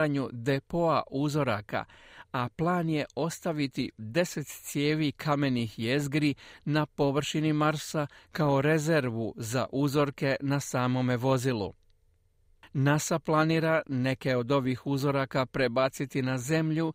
depoa uzoraka, a plan je ostaviti deset cijevi kamenih jezgri na površini Marsa kao rezervu za uzorke na samome vozilu. NASA planira neke od ovih uzoraka prebaciti na Zemlju